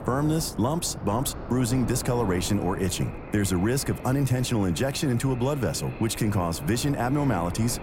firmness, lumps, bumps, bruising, discoloration or itching. There's a risk of unintentional injection into a blood vessel, which can cause vision abnormalities,